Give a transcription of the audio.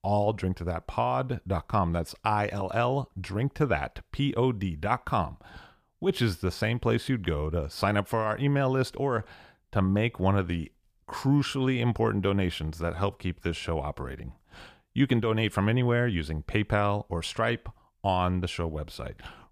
All drink to that pod.com. That's I L L drink to that pod.com, which is the same place you'd go to sign up for our email list or to make one of the crucially important donations that help keep this show operating. You can donate from anywhere using PayPal or Stripe on the show website.